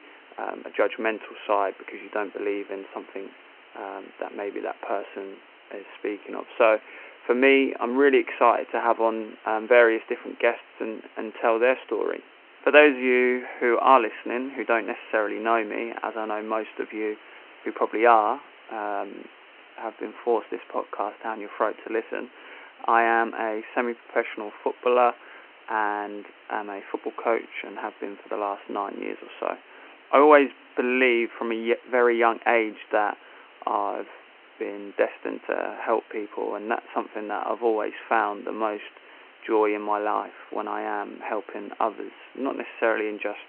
um, a judgmental side because you don't believe in something um, that maybe that person is speaking of. So for me, I'm really excited to have on um, various different guests and, and tell their story. For those of you who are listening who don't necessarily know me, as I know most of you who probably are, um, have been forced this podcast down your throat to listen. I am a semi professional footballer and am a football coach and have been for the last nine years or so. I always believed from a very young age that I've been destined to help people, and that's something that I've always found the most. Joy in my life when I am helping others, not necessarily in